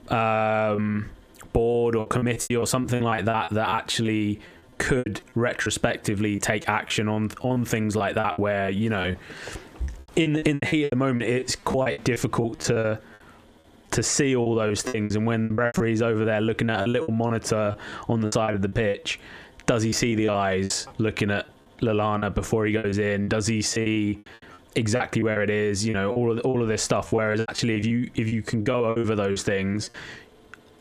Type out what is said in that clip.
um board or committee or something like that that actually could retrospectively take action on on things like that where you know in in the heat of the moment it's quite difficult to to see all those things, and when the referee's over there looking at a little monitor on the side of the pitch, does he see the eyes looking at Lalana before he goes in? Does he see exactly where it is? You know, all of, all of this stuff. Whereas, actually, if you if you can go over those things,